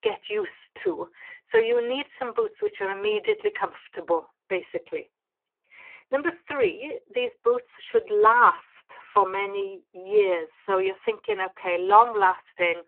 get used to. So, you need some boots which are immediately comfortable, basically. Number three, these boots should last for many years. So, you're thinking, okay, long lasting,